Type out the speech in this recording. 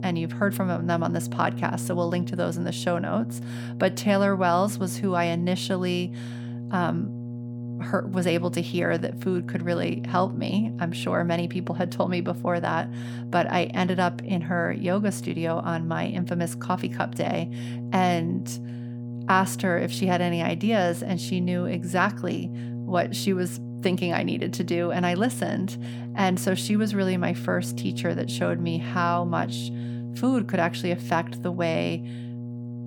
and you've heard from them on this podcast. So we'll link to those in the show notes. But Taylor Wells was who I initially um, her, was able to hear that food could really help me. I'm sure many people had told me before that. But I ended up in her yoga studio on my infamous coffee cup day and asked her if she had any ideas. And she knew exactly what she was thinking i needed to do and i listened and so she was really my first teacher that showed me how much food could actually affect the way